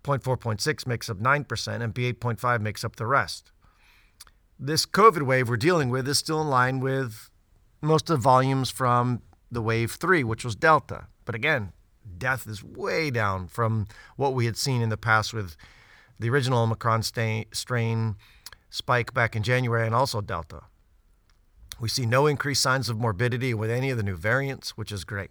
makes up 9% and ba.5 makes up the rest this covid wave we're dealing with is still in line with most of the volumes from the wave 3 which was delta but again death is way down from what we had seen in the past with the original Omicron stain, strain spike back in January and also Delta. We see no increased signs of morbidity with any of the new variants, which is